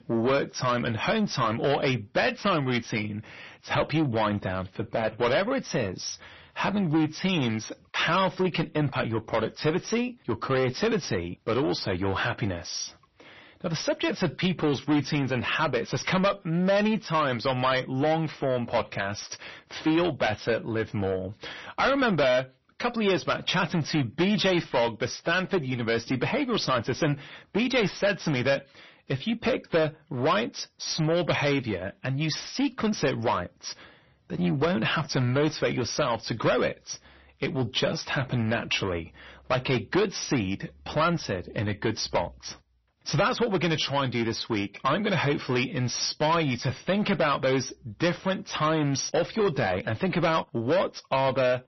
work time and home time, or a bedtime routine to help you wind down for bed. Whatever it is, having routines powerfully can impact your productivity, your creativity, but also your happiness. Now, the subject of people's routines and habits has come up many times on my long form podcast, Feel Better, Live More. I remember a couple of years back, chatting to BJ Fogg, the Stanford University behavioral scientist, and BJ said to me that if you pick the right small behavior and you sequence it right, then you won't have to motivate yourself to grow it. It will just happen naturally, like a good seed planted in a good spot. So, that's what we're going to try and do this week. I'm going to hopefully inspire you to think about those different times of your day and think about what are the